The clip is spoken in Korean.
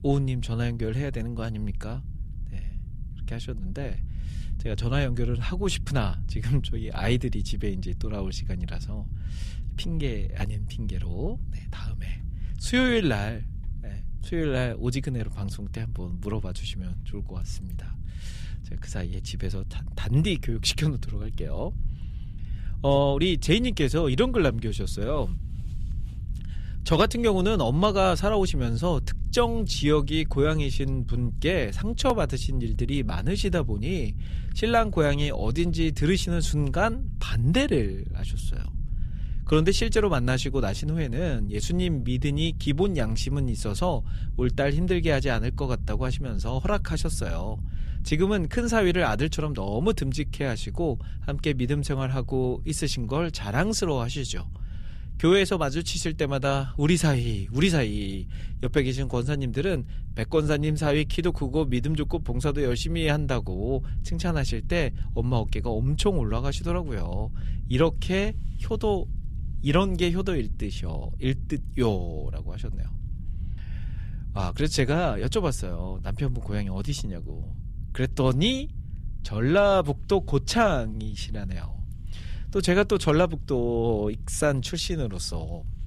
오우님 전화연결 해야 되는 거 아닙니까? 네, 그렇게 하셨는데 제가 전화연결을 하고 싶으나 지금 저희 아이들이 집에 이제 돌아올 시간이라서 핑계 아닌 핑계로 네, 다음에 수요일날 예 네. 수요일날 오지근해로 방송 때 한번 물어봐 주시면 좋을 것 같습니다 제가 그 사이에 집에서 단, 단디 교육시켜 놓도록 할게요 어~ 우리 제이 님께서 이런 글 남겨주셨어요 저 같은 경우는 엄마가 살아오시면서 특정 지역이 고향이신 분께 상처받으신 일들이 많으시다 보니 신랑 고향이 어딘지 들으시는 순간 반대를 하셨어요. 그런데 실제로 만나시고 나신 후에는 예수님 믿으니 기본 양심은 있어서 올달 힘들게 하지 않을 것 같다고 하시면서 허락하셨어요. 지금은 큰 사위를 아들처럼 너무 듬직해 하시고 함께 믿음 생활하고 있으신 걸 자랑스러워 하시죠. 교회에서 마주치실 때마다 우리 사이, 우리 사이. 옆에 계신 권사님들은 백 권사님 사위 키도 크고 믿음 좋고 봉사도 열심히 한다고 칭찬하실 때 엄마 어깨가 엄청 올라가시더라고요. 이렇게 효도 이런 게 효도일 뜻이요. 일 뜻요라고 하셨네요. 아, 그래서 제가 여쭤봤어요. 남편분 고향이 어디시냐고. 그랬더니 전라북도 고창이시라네요. 또 제가 또 전라북도 익산 출신으로서